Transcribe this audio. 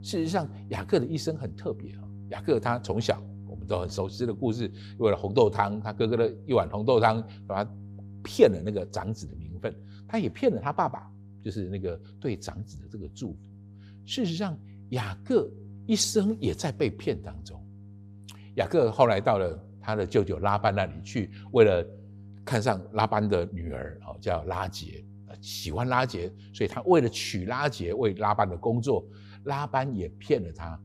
事实上，雅各的一生很特别啊。雅各他从小，我们都很熟知的故事，为了红豆汤，他哥哥的一碗红豆汤，把他骗了那个长子的名分。他也骗了他爸爸，就是那个对长子的这个祝福。事实上，雅各一生也在被骗当中。雅各后来到了他的舅舅拉班那里去，为了看上拉班的女儿叫拉杰喜欢拉杰，所以他为了娶拉杰，为拉班的工作，拉班也骗了他